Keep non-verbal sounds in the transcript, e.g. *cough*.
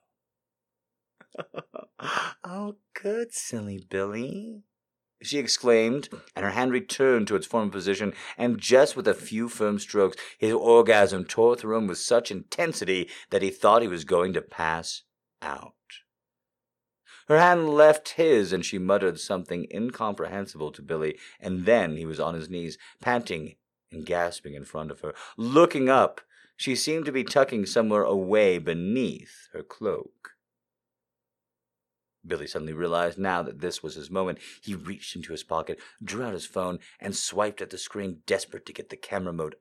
*laughs* oh, good, silly Billy. She exclaimed, and her hand returned to its former position, and just with a few firm strokes, his orgasm tore through him with such intensity that he thought he was going to pass out. Her hand left his, and she muttered something incomprehensible to Billy, and then he was on his knees, panting and gasping in front of her. Looking up, she seemed to be tucking somewhere away beneath her cloak. Billy suddenly realized now that this was his moment. He reached into his pocket, drew out his phone, and swiped at the screen, desperate to get the camera mode